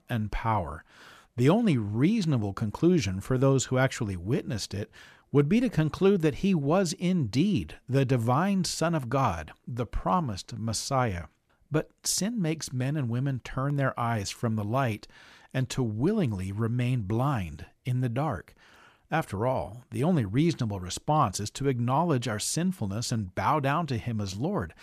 and power the only reasonable conclusion for those who actually witnessed it would be to conclude that he was indeed the divine son of god the promised messiah. But sin makes men and women turn their eyes from the light and to willingly remain blind in the dark. After all, the only reasonable response is to acknowledge our sinfulness and bow down to Him as Lord.